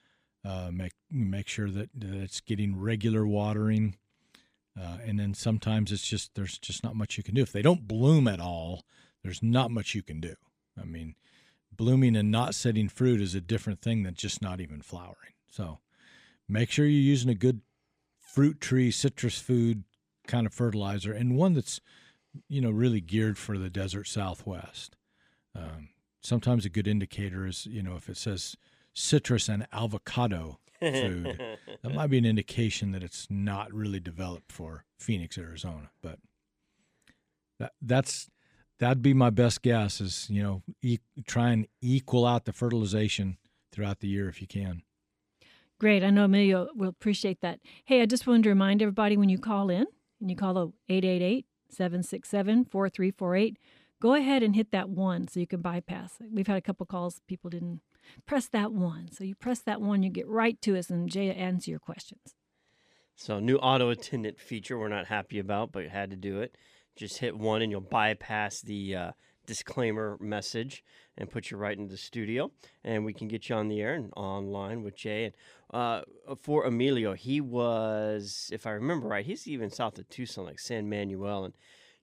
make, make sure that uh, it's getting regular watering uh, and then sometimes it's just there's just not much you can do if they don't bloom at all there's not much you can do i mean blooming and not setting fruit is a different thing than just not even flowering so make sure you're using a good fruit tree citrus food Kind of fertilizer and one that's, you know, really geared for the desert Southwest. Um, sometimes a good indicator is you know if it says citrus and avocado food, that might be an indication that it's not really developed for Phoenix, Arizona. But that, that's that'd be my best guess. Is you know e- try and equal out the fertilization throughout the year if you can. Great, I know Amelia will appreciate that. Hey, I just wanted to remind everybody when you call in and you call the 888-767-4348 go ahead and hit that one so you can bypass we've had a couple calls people didn't press that one so you press that one you get right to us and jay answer your questions so new auto attendant feature we're not happy about but had to do it just hit one and you'll bypass the uh... Disclaimer message and put you right into the studio and we can get you on the air and online with Jay and uh, for Emilio he was if I remember right he's even south of Tucson like San Manuel and